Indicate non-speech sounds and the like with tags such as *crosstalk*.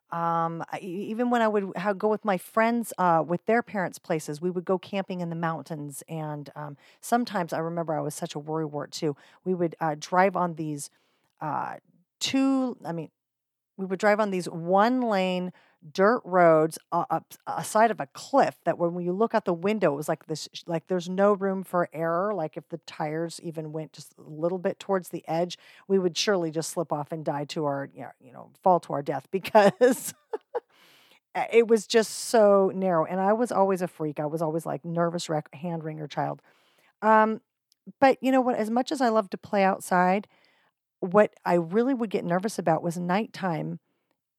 Um, I, even when I would have, go with my friends, uh, with their parents' places, we would go camping in the mountains. And, um, sometimes I remember I was such a worrywart too. We would, uh, drive on these, uh, two, I mean... We would drive on these one-lane dirt roads up a side of a cliff. That when you look out the window, it was like this—like there's no room for error. Like if the tires even went just a little bit towards the edge, we would surely just slip off and die to our, you know, fall to our death because *laughs* it was just so narrow. And I was always a freak. I was always like nervous wreck, hand wringer child. Um, but you know what? As much as I love to play outside what i really would get nervous about was nighttime